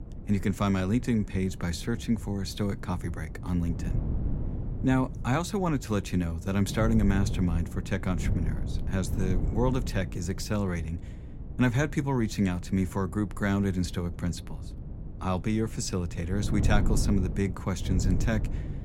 and you can find my LinkedIn page by searching for Stoic Coffee Break on LinkedIn. Now, I also wanted to let you know that I'm starting a mastermind for tech entrepreneurs as the world of tech is accelerating, and I've had people reaching out to me for a group grounded in Stoic principles. I'll be your facilitator as we tackle some of the big questions in tech